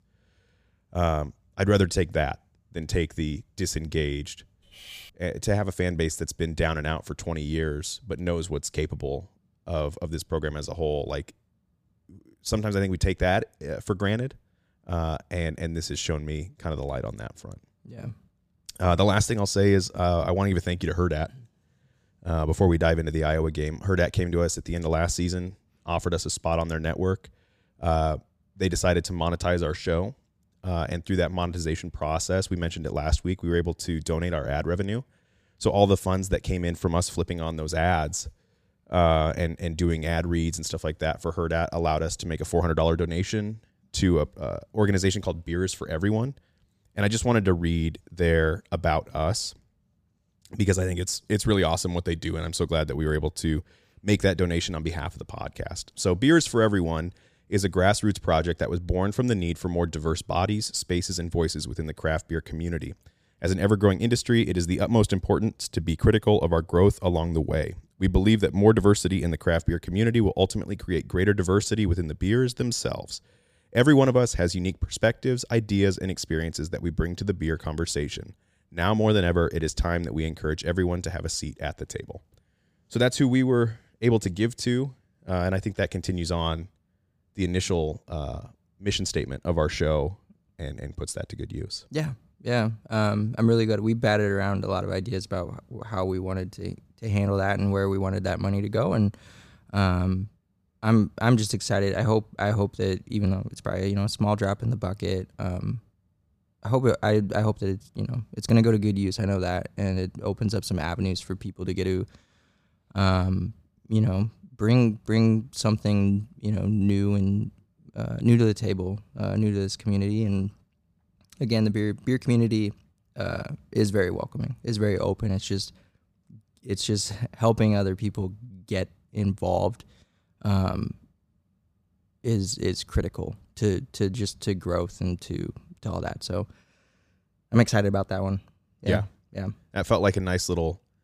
Um, I'd rather take that than take the disengaged. Uh, to have a fan base that's been down and out for twenty years but knows what's capable of of this program as a whole. Like sometimes I think we take that for granted, uh, and and this has shown me kind of the light on that front. Yeah. Uh, the last thing I'll say is uh, I want to give a thank you to Herdat uh, before we dive into the Iowa game. Herdat came to us at the end of last season, offered us a spot on their network. Uh, they decided to monetize our show. Uh, and through that monetization process, we mentioned it last week, we were able to donate our ad revenue. So, all the funds that came in from us flipping on those ads uh, and, and doing ad reads and stuff like that for Herdat allowed us to make a $400 donation to an a organization called Beers for Everyone and i just wanted to read there about us because i think it's it's really awesome what they do and i'm so glad that we were able to make that donation on behalf of the podcast so beers for everyone is a grassroots project that was born from the need for more diverse bodies spaces and voices within the craft beer community as an ever-growing industry it is the utmost importance to be critical of our growth along the way we believe that more diversity in the craft beer community will ultimately create greater diversity within the beers themselves Every one of us has unique perspectives, ideas, and experiences that we bring to the beer conversation now more than ever it is time that we encourage everyone to have a seat at the table so that's who we were able to give to, uh, and I think that continues on the initial uh, mission statement of our show and and puts that to good use. yeah, yeah, um, I'm really good. We batted around a lot of ideas about how we wanted to to handle that and where we wanted that money to go and um i'm I'm just excited i hope i hope that even though it's probably you know a small drop in the bucket um, i hope it, i i hope that it's you know it's gonna go to good use i know that and it opens up some avenues for people to get to um, you know bring bring something you know new and uh, new to the table uh, new to this community and again the beer beer community uh, is very welcoming is very open it's just it's just helping other people get involved um, is is critical to to just to growth and to, to all that. So I'm excited about that one. Yeah, yeah. yeah. That felt like a nice little.